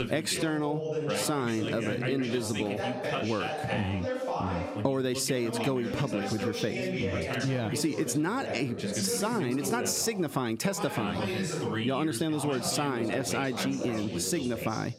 external sign of an invisible work. Mm-hmm. Mm-hmm. Or they say it's going public with your faith. Mm-hmm. Yeah. You see, it's not a sign, it's not signifying, testifying. Y'all understand those words sign, S I G N, signify.